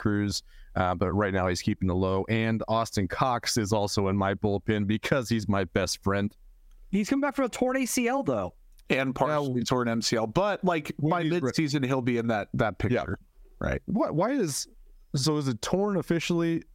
uh, but right now he's keeping the low. And Austin Cox is also in my bullpen because he's my best friend. He's coming back from a torn ACL though. And partially now, torn MCL. But like by midseason right. he'll be in that that picture. Yeah. Right. What why is so is it torn officially?